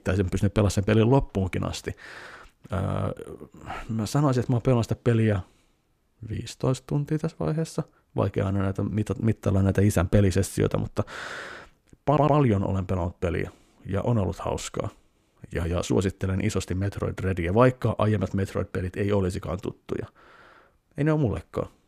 että pystyn pelaamaan sen pelin loppuunkin asti. mä sanoisin, että mä oon sitä peliä 15 tuntia tässä vaiheessa vaikea aina näitä mittailla mitta- näitä isän pelisessioita, mutta paljon olen pelannut peliä ja on ollut hauskaa. Ja, ja suosittelen isosti Metroid Dreadia, vaikka aiemmat Metroid-pelit ei olisikaan tuttuja. Ei ne ole mullekaan.